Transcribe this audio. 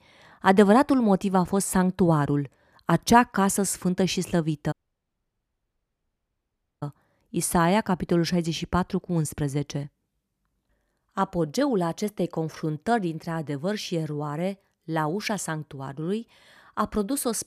adevăratul motiv a fost sanctuarul, acea casă sfântă și slăvită. Isaia, capitolul 64, cu 11. Apogeul acestei confruntări dintre adevăr și eroare, la ușa sanctuarului, a produs o